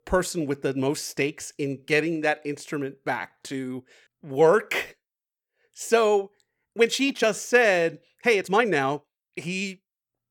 person with the most stakes in getting that instrument back to work. So when she just said, "Hey, it's mine now," he